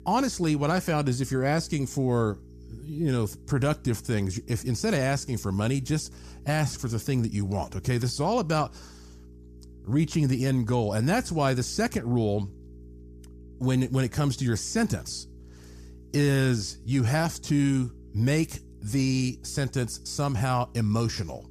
honestly, what I found is if you're asking for you know productive things if instead of asking for money just ask for the thing that you want okay this is all about reaching the end goal and that's why the second rule when when it comes to your sentence is you have to make the sentence somehow emotional